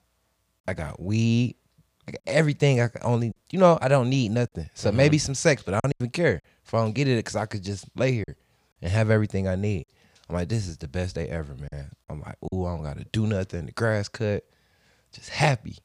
I got weed, I got everything. I only, you know, I don't need nothing. So mm-hmm. maybe some sex, but I don't even care if I don't get it because I could just lay here and have everything I need. I'm like, this is the best day ever, man. I'm like, ooh, I don't got to do nothing. The grass cut. Just happy.